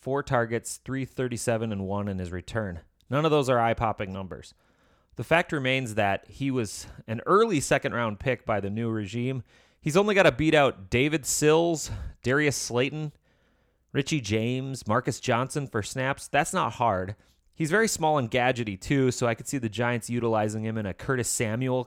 four targets, 337 and one in his return. None of those are eye popping numbers. The fact remains that he was an early second round pick by the new regime. He's only got to beat out David Sills, Darius Slayton, Richie James, Marcus Johnson for snaps. That's not hard. He's very small and gadgety too, so I could see the Giants utilizing him in a Curtis Samuel